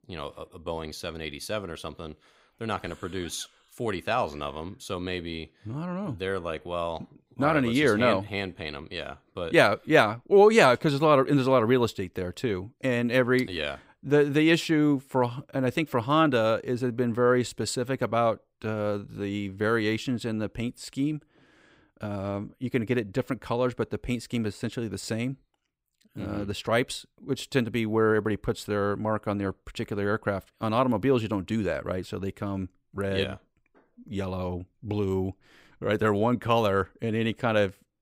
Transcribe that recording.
you know a, a Boeing seven eighty seven or something, they're not going to produce forty thousand of them. So maybe well, I don't know. They're like, well, not well, in a year, hand, no. Hand paint them, yeah, but yeah, yeah. Well, yeah, because there's a lot of and there's a lot of real estate there too, and every yeah the the issue for and i think for honda is it've been very specific about uh, the variations in the paint scheme um, you can get it different colors but the paint scheme is essentially the same mm-hmm. uh, the stripes which tend to be where everybody puts their mark on their particular aircraft on automobiles you don't do that right so they come red yeah. yellow blue right they're one color and any kind of